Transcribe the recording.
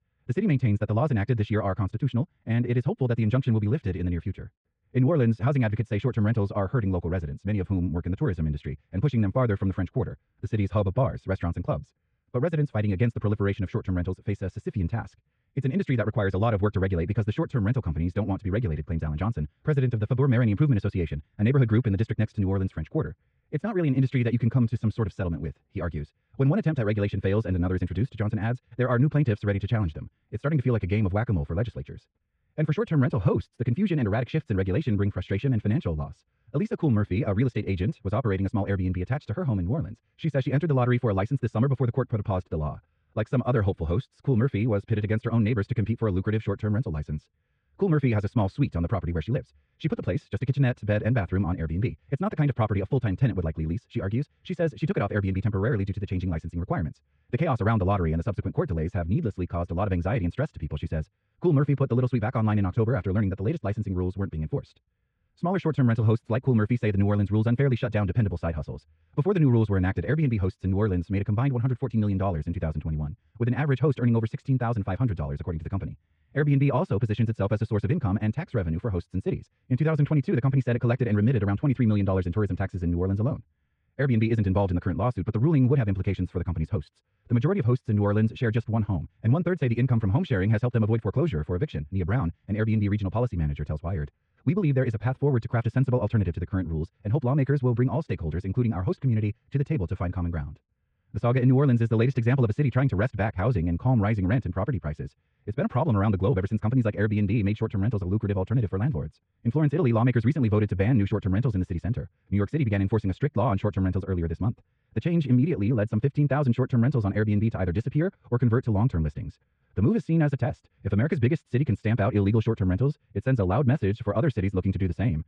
The city maintains that the laws enacted this year are constitutional and it is hopeful that the injunction will be lifted in the near future. In New Orleans, housing advocates say short term rentals are hurting local residents, many of whom work in the tourism industry, and pushing them farther from the French Quarter the city's hub of bars, restaurants, and clubs. But residents fighting against the proliferation of short-term rentals face a Sisyphean task. It's an industry that requires a lot of work to regulate because the short-term rental companies don't want to be regulated, claims Alan Johnson, president of the Fabour-Marigny Improvement Association, a neighborhood group in the district next to New Orleans' French Quarter. It's not really an industry that you can come to some sort of settlement with, he argues. When one attempt at regulation fails and another is introduced, Johnson adds, there are new plaintiffs ready to challenge them. It's starting to feel like a game of whack-a-mole for legislatures, and for short-term rental hosts, the confusion and erratic shifts in regulation bring frustration and financial loss. Elisa Cool Murphy, a real estate agent, was operating a small Airbnb attached to her home in New Orleans. She says she entered the lottery for a license this summer before the court put a paused the law. Like some other hopeful hosts, Cool Murphy was pitted against her own neighbors to compete for a lucrative short term rental license. Cool Murphy has a small suite on the property where she lives. She put the place, just a kitchenette, bed, and bathroom, on Airbnb. It's not the kind of property a full time tenant would likely lease, she argues. She says she took it off Airbnb temporarily due to the changing licensing requirements. The chaos around the lottery and the subsequent court delays have needlessly caused a lot of anxiety and stress to people, she says. Cool Murphy put the little suite back online in October after learning that the latest licensing rules weren't being enforced. Smaller short-term rental hosts like Cool Murphy say the New Orleans rules unfairly shut down dependable side hustles. Before the new rules were enacted, Airbnb hosts in New Orleans made a combined $114 million in 2021 with an average host earning over $16500 according to the company airbnb also positions itself as a source of income and tax revenue for hosts and cities in 2022 the company said it collected and remitted around $23 million in tourism taxes in new orleans alone airbnb isn't involved in the current lawsuit but the ruling would have implications for the company's hosts the majority of hosts in new orleans share just one home and one-third say the income from home sharing has helped them avoid foreclosure for eviction nia brown an airbnb regional policy manager tells wired we believe there is a path forward to craft a sensible alternative to the current rules and hope lawmakers will bring all stakeholders including our host community to the table to find common ground the saga in new orleans is the latest example of a city trying to wrest back housing and calm rising rent and property prices it's been a problem around the globe ever since companies like Airbnb made short term rentals a lucrative alternative for landlords. In Florence, Italy, lawmakers recently voted to ban new short term rentals in the city center. New York City began enforcing a strict law on short term rentals earlier this month. The change immediately led some 15,000 short term rentals on Airbnb to either disappear or convert to long term listings. The move is seen as a test. If America's biggest city can stamp out illegal short term rentals, it sends a loud message for other cities looking to do the same.